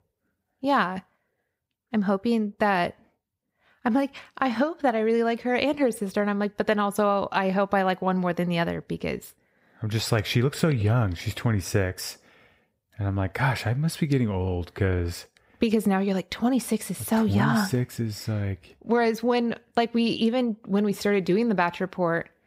Yeah i'm hoping that i'm like i hope that i really like her and her sister and i'm like but then also i hope i like one more than the other because i'm just like she looks so young she's 26 and i'm like gosh i must be getting old because because now you're like is 26 is so young 26 is like whereas when like we even when we started doing the batch report